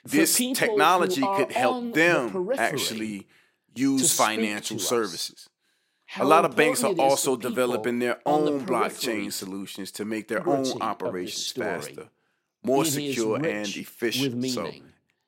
This technology could help them actually use financial services. A lot of banks are also developing their own blockchain solutions to make their own operations faster, more secure, and efficient. So